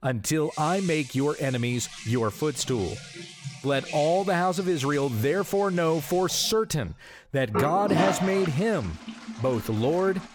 until I make your enemies your footstool. Let all the house of Israel therefore know for certain that God has made him both Lord